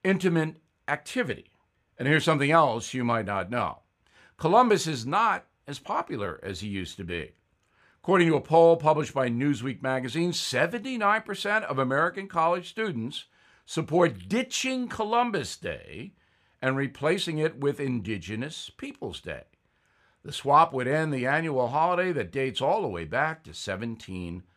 intimate activity. And here's something else you might not know. Columbus is not as popular as he used to be. According to a poll published by Newsweek magazine, 79% of American college students support ditching Columbus Day and replacing it with Indigenous Peoples Day. The swap would end the annual holiday that dates all the way back to